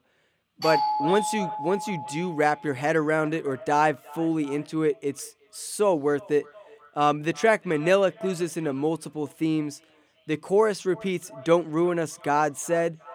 but once you once you do wrap your head around it or dive fully into it, it's so worth it. Um, the track Manila clues us into multiple themes. The chorus repeats Don't Ruin Us, God Said,